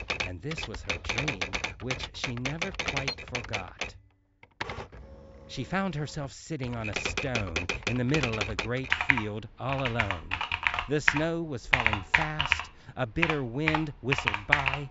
and this was her dream which she never quite forgot. She found herself sitting on a stone in the middle of a great field all alone. The snow was falling fast, a bitter wind whistled by,